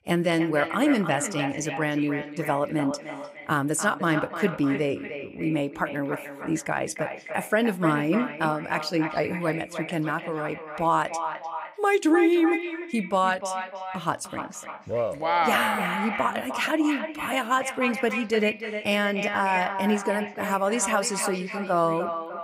And then where I'm investing is a brand new development um, that's not mine, but could be. They we may partner with these guys. But a friend of mine, um, actually I, who I met through Ken McElroy bought my dream. He bought a hot springs. Whoa. Wow. Yeah. He bought like, how do you buy a hot springs? But he did it. And uh and he's gonna have all these houses so you can go.